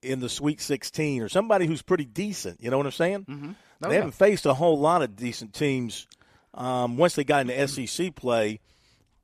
in the sweet 16 or somebody who's pretty decent, you know what i'm saying. Mm-hmm. Okay. They haven't faced a whole lot of decent teams um, once they got into mm-hmm. SEC play.